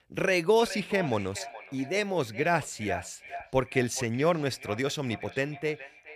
regocijémonos y demos gracias, porque el Señor nuestro Dios Omnipotente